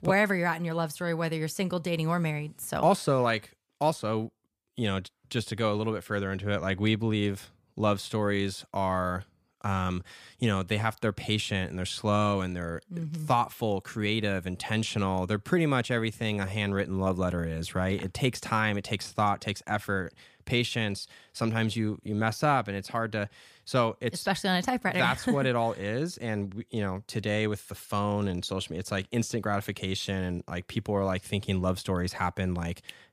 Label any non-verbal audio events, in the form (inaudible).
wherever but you're at in your love story whether you're single dating or married so also like also you know just to go a little bit further into it like we believe love stories are um, you know they have they're patient and they're slow and they're mm-hmm. thoughtful, creative, intentional. They're pretty much everything a handwritten love letter is, right? It takes time, it takes thought, it takes effort, patience. Sometimes you you mess up, and it's hard to so. It's, Especially on a typewriter, that's (laughs) what it all is. And we, you know, today with the phone and social media, it's like instant gratification, and like people are like thinking love stories happen like